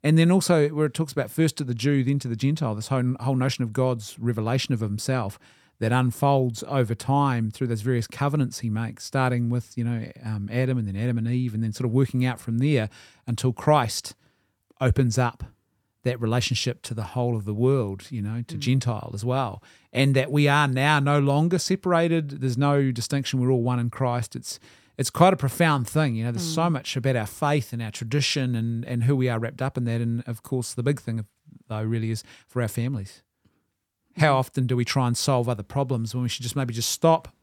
And then also where it talks about first to the Jew, then to the Gentile, this whole, whole notion of God's revelation of himself that unfolds over time through those various covenants he makes, starting with you know um, Adam and then Adam and Eve and then sort of working out from there until Christ opens up. That relationship to the whole of the world, you know, to mm. Gentile as well, and that we are now no longer separated. There's no distinction. We're all one in Christ. It's it's quite a profound thing, you know. There's mm. so much about our faith and our tradition and and who we are wrapped up in that. And of course, the big thing, though, really, is for our families. Mm. How often do we try and solve other problems when we should just maybe just stop,